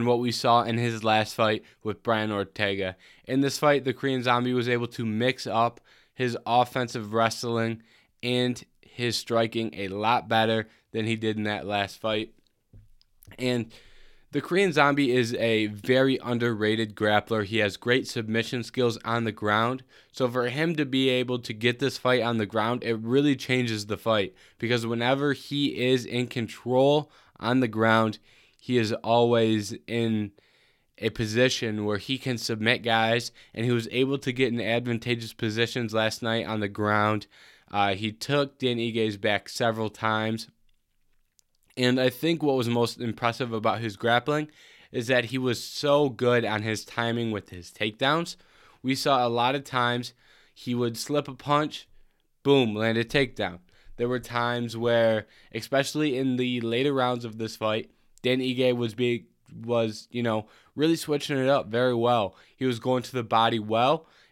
what we saw in his last fight with Brian Ortega. In this fight, the Korean zombie was able to mix up his offensive wrestling and his striking a lot better than he did in that last fight. And the Korean Zombie is a very underrated grappler. He has great submission skills on the ground. So, for him to be able to get this fight on the ground, it really changes the fight. Because whenever he is in control on the ground, he is always in a position where he can submit guys. And he was able to get in advantageous positions last night on the ground. Uh, he took Dan Ige's back several times. And I think what was most impressive about his grappling is that he was so good on his timing with his takedowns. We saw a lot of times he would slip a punch, boom, land a takedown. There were times where, especially in the later rounds of this fight, Dan Ige was being, was you know really switching it up very well. He was going to the body well.